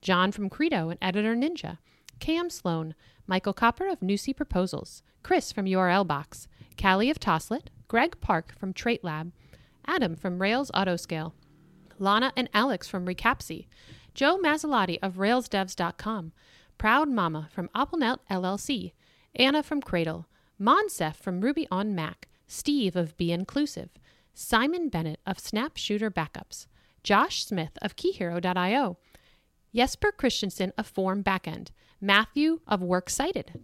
John from Credo and Editor Ninja, Cam Sloan, Michael Copper of Nucy Proposals, Chris from URL Box, Callie of Toslet, Greg Park from Trait Lab, Adam from Rails Autoscale, Lana and Alex from Recapsy, Joe Mazzalotti of RailsDevs.com, Proud Mama from Opelnet LLC, Anna from Cradle, Monsef from Ruby on Mac, Steve of Be Inclusive, Simon Bennett of Snapshooter Backups, Josh Smith of Keyhero.io, Jesper Christensen of Form Backend, Matthew of Work Cited,